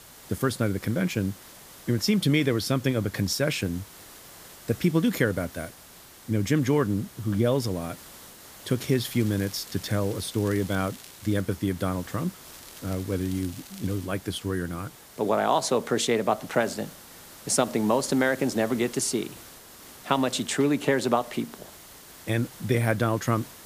the first night of the convention. And it seemed to me there was something of a concession that people do care about that. You know, Jim Jordan, who yells a lot, took his few minutes to tell a story about. The empathy of Donald Trump, uh, whether you you know like the story or not. But what I also appreciate about the president is something most Americans never get to see: how much he truly cares about people. And they had Donald Trump